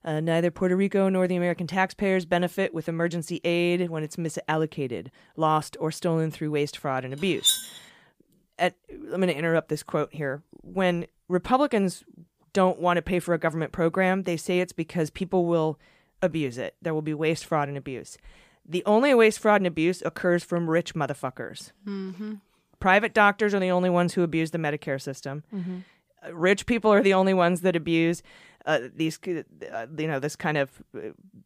uh, neither Puerto Rico nor the American taxpayers benefit with emergency aid when it's misallocated, lost, or stolen through waste, fraud, and abuse. At, I'm going to interrupt this quote here when Republicans don't want to pay for a government program they say it's because people will abuse it. There will be waste fraud and abuse. The only waste fraud and abuse occurs from rich motherfuckers. Mm-hmm. Private doctors are the only ones who abuse the Medicare system. Mm-hmm. Rich people are the only ones that abuse uh, these uh, you know this kind of